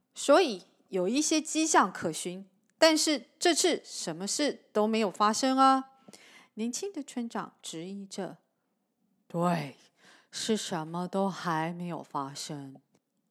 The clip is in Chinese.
所以有一些迹象可循。但是这次什么事都没有发生啊！年轻的村长质疑着：“对，是什么都还没有发生。